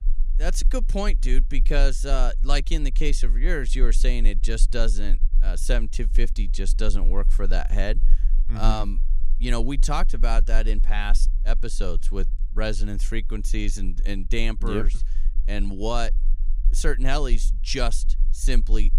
That's a good point, dude. Because, uh, like in the case of yours, you were saying it just doesn't uh, seven two just doesn't work for that head. Mm-hmm. Um, you know, we talked about that in past episodes with resonance frequencies and and dampers yep. and what certain helis just simply